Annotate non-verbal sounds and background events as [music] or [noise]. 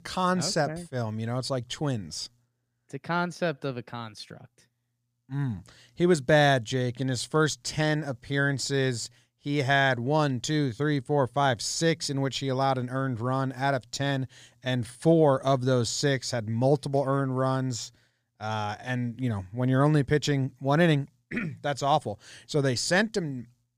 concept okay. film you know it's like twins it's a concept of a construct. Mm. he was bad jake in his first ten appearances he had one two three four five six in which he allowed an earned run out of ten and four of those six had multiple earned runs uh, and you know when you're only pitching one inning [clears throat] that's awful so they sent him